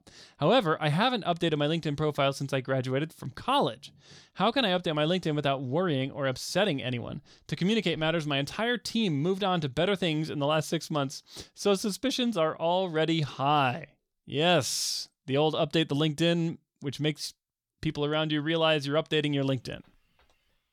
However, I haven't updated my LinkedIn profile since I graduated from college. How can I update my LinkedIn without worrying or upsetting anyone to communicate matters my entire team moved on to better things in the last 6 months, so suspicions are already high. Yes, the old update the LinkedIn which makes People around you realize you're updating your LinkedIn.